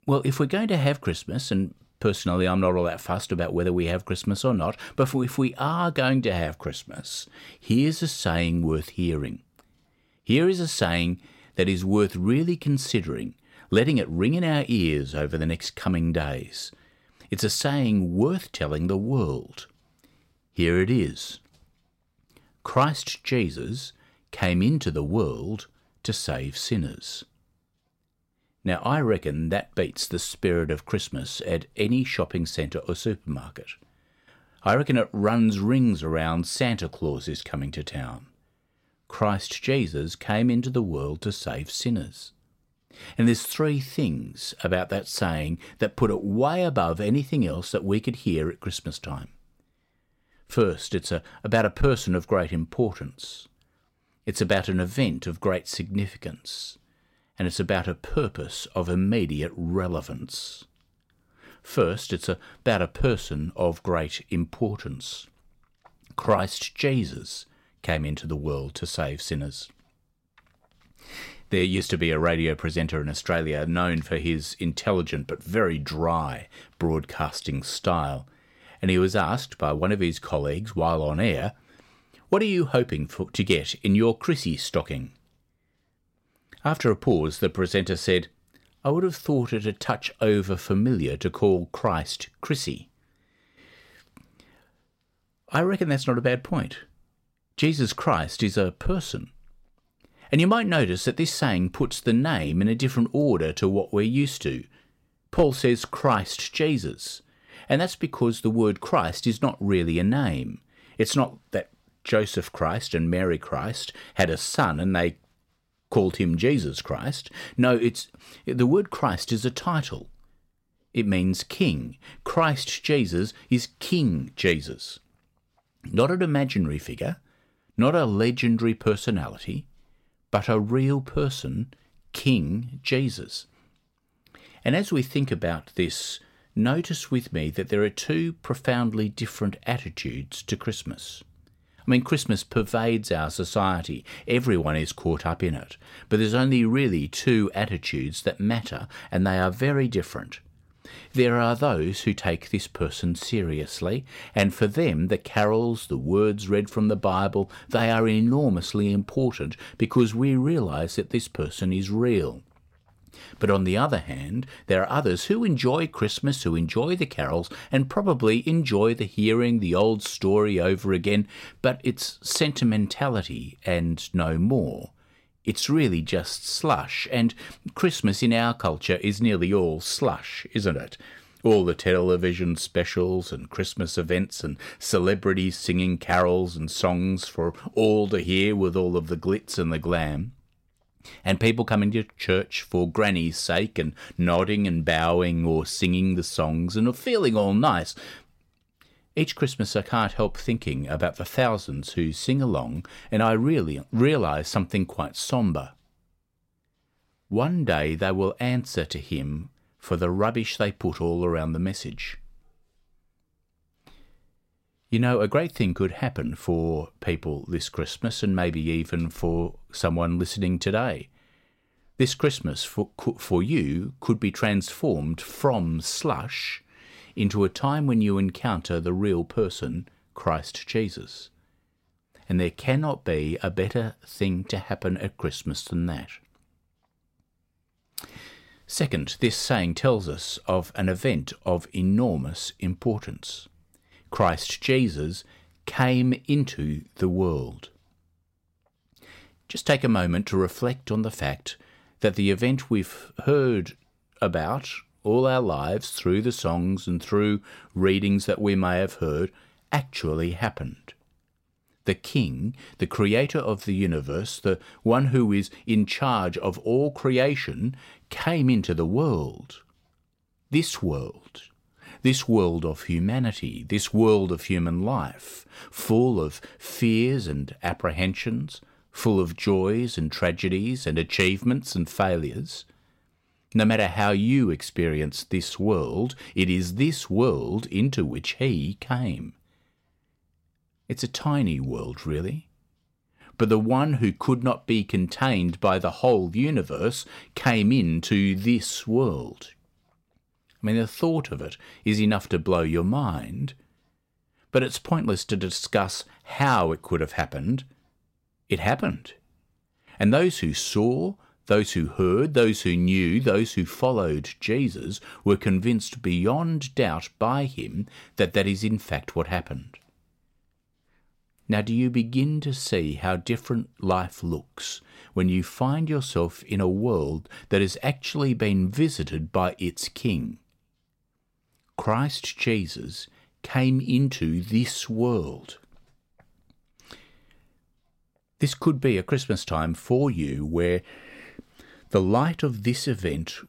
well, if we're going to have Christmas, and personally I'm not all that fussed about whether we have Christmas or not, but if we are going to have Christmas, here's a saying worth hearing. Here is a saying that is worth really considering, letting it ring in our ears over the next coming days. It's a saying worth telling the world. Here it is Christ Jesus came into the world. To save sinners. Now, I reckon that beats the spirit of Christmas at any shopping centre or supermarket. I reckon it runs rings around Santa Claus is coming to town. Christ Jesus came into the world to save sinners. And there's three things about that saying that put it way above anything else that we could hear at Christmas time. First, it's a, about a person of great importance. It's about an event of great significance, and it's about a purpose of immediate relevance. First, it's about a person of great importance. Christ Jesus came into the world to save sinners. There used to be a radio presenter in Australia known for his intelligent but very dry broadcasting style, and he was asked by one of his colleagues while on air, what are you hoping for, to get in your Chrissy stocking? After a pause, the presenter said, I would have thought it a touch over familiar to call Christ Chrissy. I reckon that's not a bad point. Jesus Christ is a person. And you might notice that this saying puts the name in a different order to what we're used to. Paul says Christ Jesus, and that's because the word Christ is not really a name. It's not that. Joseph Christ and Mary Christ had a son and they called him Jesus Christ. No, it's the word Christ is a title. It means king. Christ Jesus is king Jesus. Not an imaginary figure, not a legendary personality, but a real person, king Jesus. And as we think about this, notice with me that there are two profoundly different attitudes to Christmas. I mean, Christmas pervades our society. Everyone is caught up in it. But there's only really two attitudes that matter, and they are very different. There are those who take this person seriously, and for them, the carols, the words read from the Bible, they are enormously important because we realize that this person is real. But on the other hand, there are others who enjoy Christmas, who enjoy the carols, and probably enjoy the hearing the old story over again, but it's sentimentality and no more. It's really just slush, and Christmas in our culture is nearly all slush, isn't it? All the television specials and Christmas events and celebrities singing carols and songs for all to hear with all of the glitz and the glam. And people coming to church for granny's sake and nodding and bowing or singing the songs and feeling all nice. Each Christmas I can't help thinking about the thousands who sing along and I really realise something quite somber. One day they will answer to him for the rubbish they put all around the message. You know, a great thing could happen for people this Christmas, and maybe even for someone listening today. This Christmas for, for you could be transformed from slush into a time when you encounter the real person, Christ Jesus. And there cannot be a better thing to happen at Christmas than that. Second, this saying tells us of an event of enormous importance. Christ Jesus came into the world. Just take a moment to reflect on the fact that the event we've heard about all our lives through the songs and through readings that we may have heard actually happened. The King, the Creator of the universe, the one who is in charge of all creation, came into the world. This world. This world of humanity, this world of human life, full of fears and apprehensions, full of joys and tragedies and achievements and failures. No matter how you experience this world, it is this world into which He came. It's a tiny world, really. But the one who could not be contained by the whole universe came into this world. I mean, the thought of it is enough to blow your mind. But it's pointless to discuss how it could have happened. It happened. And those who saw, those who heard, those who knew, those who followed Jesus were convinced beyond doubt by him that that is in fact what happened. Now do you begin to see how different life looks when you find yourself in a world that has actually been visited by its king? Christ Jesus came into this world. This could be a Christmas time for you where the light of this event